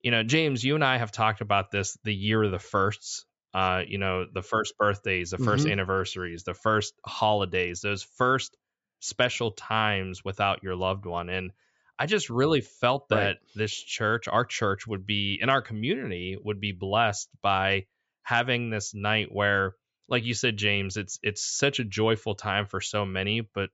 you know, James, you and I have talked about this—the year of the firsts, uh, you know, the first birthdays, the first mm-hmm. anniversaries, the first holidays, those first special times without your loved one—and I just really felt that right. this church, our church, would be in our community, would be blessed by having this night where like you said James it's it's such a joyful time for so many but